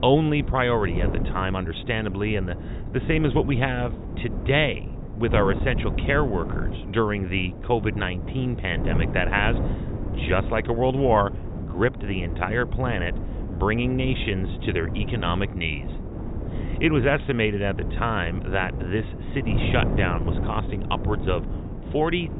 only priority at the time, understandably, and the, the same as what we have today. With our essential care workers during the COVID 19 pandemic that has, just like a world war, gripped the entire planet, bringing nations to their economic knees. It was estimated at the time that this city shutdown was costing upwards of $40,000 a day in